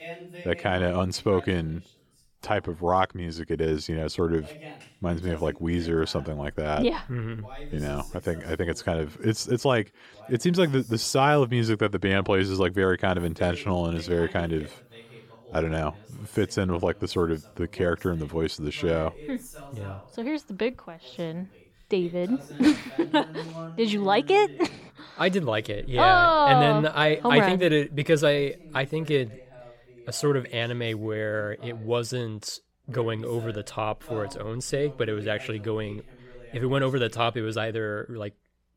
that kind of unspoken type of rock music it is, you know, sort of reminds me of like Weezer or something like that. Yeah. Mm-hmm. You know, I think, I think it's kind of, it's, it's like, it seems like the the style of music that the band plays is like very kind of intentional and is very kind of, I don't know, fits in with like the sort of the character and the voice of the show. Hmm. Yeah. So here's the big question David. did you like it i did like it yeah oh, and then i okay. i think that it because i i think it a sort of anime where it wasn't going over the top for its own sake but it was actually going if it went over the top it was either like